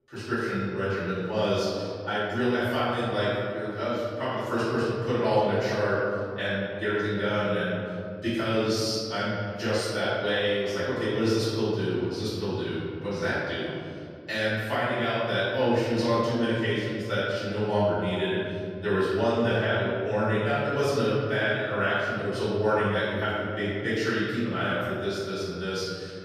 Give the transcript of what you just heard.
prescription regimen was, I really I finally like I was probably the first person to put it all in a chart and get everything done. And because I'm just that way, it was like, okay, what does this pill do? What does this pill do? What does that do? And finding out that, oh, she was on two medications that she no longer needed. There was one that had a warning. Not it wasn't a bad interaction, but it was a warning that you have to make, make sure you keep an eye out for this, this, and this.